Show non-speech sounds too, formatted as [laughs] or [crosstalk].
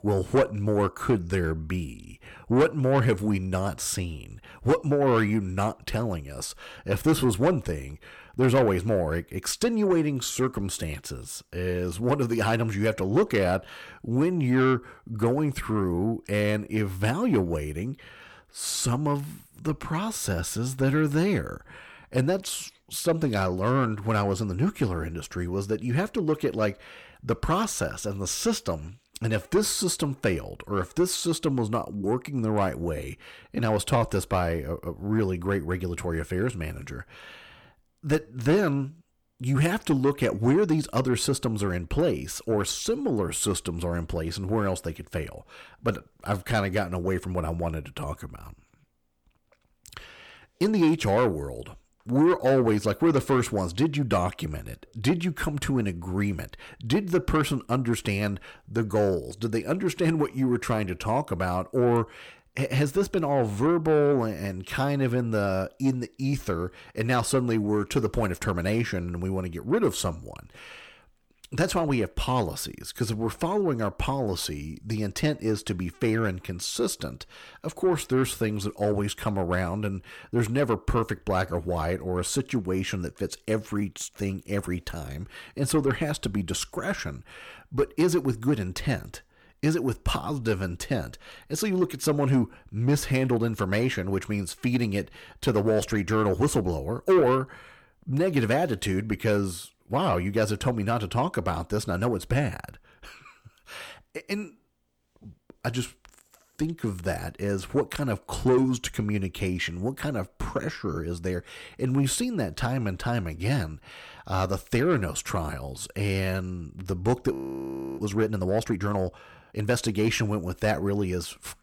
well what more could there be what more have we not seen what more are you not telling us if this was one thing there's always more extenuating circumstances is one of the items you have to look at when you're going through and evaluating some of the processes that are there and that's something i learned when i was in the nuclear industry was that you have to look at like the process and the system And if this system failed, or if this system was not working the right way, and I was taught this by a really great regulatory affairs manager, that then you have to look at where these other systems are in place, or similar systems are in place, and where else they could fail. But I've kind of gotten away from what I wanted to talk about. In the HR world, we're always like we're the first ones did you document it did you come to an agreement did the person understand the goals did they understand what you were trying to talk about or has this been all verbal and kind of in the in the ether and now suddenly we're to the point of termination and we want to get rid of someone that's why we have policies, because if we're following our policy, the intent is to be fair and consistent. Of course, there's things that always come around, and there's never perfect black or white or a situation that fits everything every time. And so there has to be discretion. But is it with good intent? Is it with positive intent? And so you look at someone who mishandled information, which means feeding it to the Wall Street Journal whistleblower, or negative attitude because. Wow, you guys have told me not to talk about this, and I know it's bad. [laughs] and I just think of that as what kind of closed communication, what kind of pressure is there? And we've seen that time and time again. Uh, the Theranos trials and the book that was written in the Wall Street Journal investigation went with that really is